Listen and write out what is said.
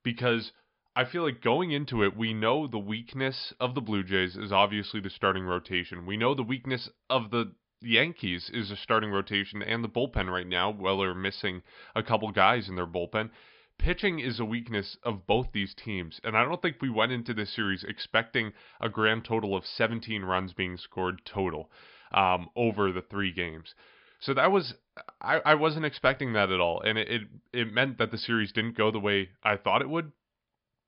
Because I feel like going into it, we know the weakness of the Blue Jays is obviously the starting rotation. We know the weakness of the the Yankees is a starting rotation and the bullpen right now, while they're missing a couple guys in their bullpen, pitching is a weakness of both these teams. And I don't think we went into this series expecting a grand total of seventeen runs being scored total um, over the three games. So that was I, I wasn't expecting that at all, and it, it it meant that the series didn't go the way I thought it would.